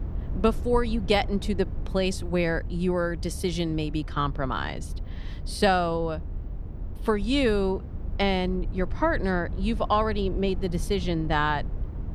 before you get into the place where your decision may be compromised. So, for you and your partner, you've already made the decision that